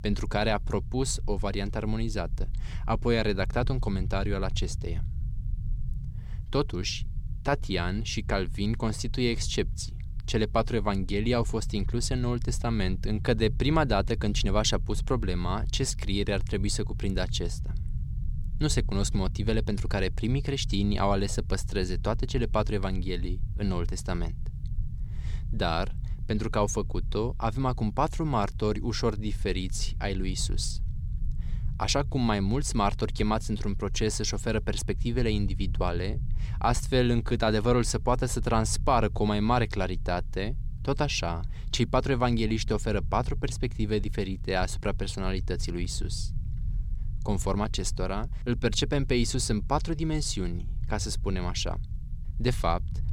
pentru care a propus o variantă armonizată, apoi a redactat un comentariu al acesteia. Totuși, Tatian și Calvin constituie excepții. Cele patru Evanghelii au fost incluse în Noul Testament încă de prima dată când cineva și-a pus problema ce scriere ar trebui să cuprindă acesta. Nu se cunosc motivele pentru care primii creștini au ales să păstreze toate cele patru Evanghelii în Noul Testament. Dar, pentru că au făcut-o, avem acum patru martori ușor diferiți ai lui Isus. Așa cum mai mulți martori chemați într-un proces își oferă perspectivele individuale, astfel încât adevărul să poată să transpară cu o mai mare claritate, tot așa, cei patru evangeliști oferă patru perspective diferite asupra personalității lui Isus. Conform acestora, îl percepem pe Isus în patru dimensiuni, ca să spunem așa. De fapt,